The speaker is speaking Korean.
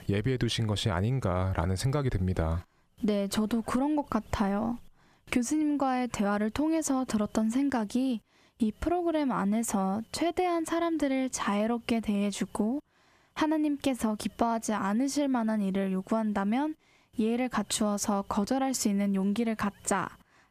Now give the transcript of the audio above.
예비해 두신 것이 아닌가 라는 생각이 듭니다. 네, 저도 그런 것 같아요. 교수님과의 대화를 통해서 들었던 생각이 이 프로그램 안에서 최대한 사람들을 자유롭게 대해주고 하나님께서 기뻐하지 않으실 만한 일을 요구한다면 예의를 갖추어서 거절할 수 있는 용기를 갖자